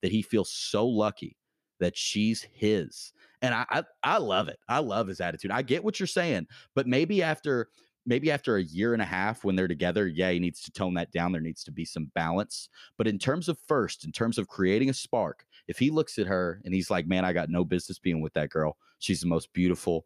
he feels so lucky that she's his. And I, I, I love it. I love his attitude. I get what you're saying. But maybe after maybe after a year and a half when they're together, yeah, he needs to tone that down. There needs to be some balance. But in terms of first, in terms of creating a spark, if he looks at her and he's like, Man, I got no business being with that girl. She's the most beautiful,